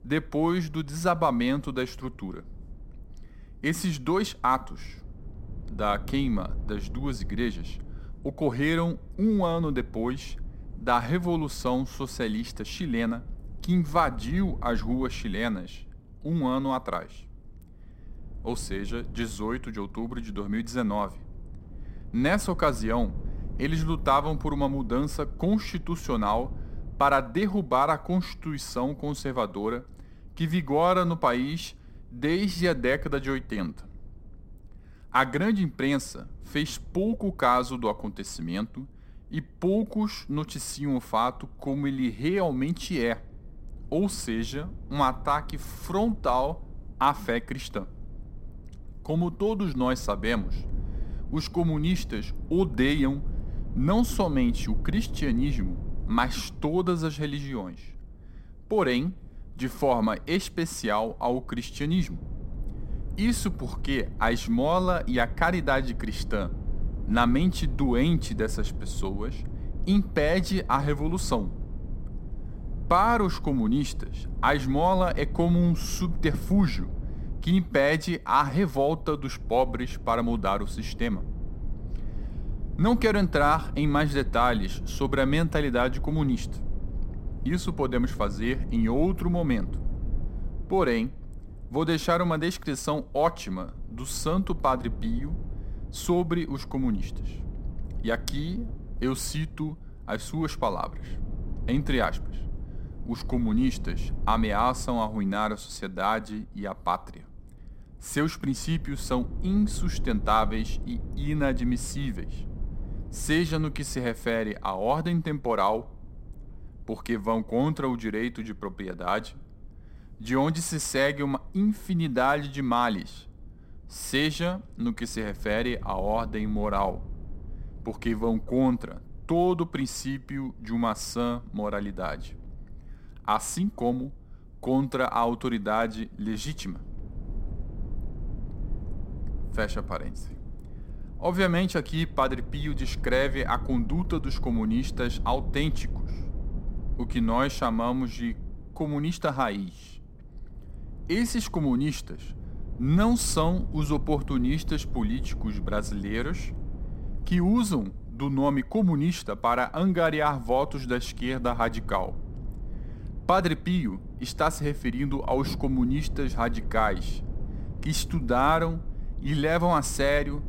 depois do desabamento da estrutura. Esses dois atos da queima das duas igrejas ocorreram um ano depois da Revolução Socialista Chilena, que invadiu as ruas chilenas um ano atrás, ou seja, 18 de outubro de 2019. Nessa ocasião, eles lutavam por uma mudança constitucional para derrubar a Constituição conservadora que vigora no país desde a década de 80. A grande imprensa fez pouco caso do acontecimento e poucos noticiam o fato como ele realmente é, ou seja, um ataque frontal à fé cristã. Como todos nós sabemos, os comunistas odeiam não somente o cristianismo, mas todas as religiões, porém de forma especial ao cristianismo. Isso porque a esmola e a caridade cristã, na mente doente dessas pessoas, impede a revolução. Para os comunistas, a esmola é como um subterfúgio, que impede a revolta dos pobres para mudar o sistema. Não quero entrar em mais detalhes sobre a mentalidade comunista. Isso podemos fazer em outro momento. Porém, vou deixar uma descrição ótima do Santo Padre Pio sobre os comunistas. E aqui eu cito as suas palavras, entre aspas. Os comunistas ameaçam arruinar a sociedade e a pátria. Seus princípios são insustentáveis e inadmissíveis, seja no que se refere à ordem temporal, porque vão contra o direito de propriedade, de onde se segue uma infinidade de males, seja no que se refere à ordem moral, porque vão contra todo o princípio de uma sã moralidade assim como contra a autoridade legítima. Fecha parênteses. Obviamente aqui Padre Pio descreve a conduta dos comunistas autênticos, o que nós chamamos de comunista raiz. Esses comunistas não são os oportunistas políticos brasileiros que usam do nome comunista para angariar votos da esquerda radical. Padre Pio está se referindo aos comunistas radicais que estudaram e levam a sério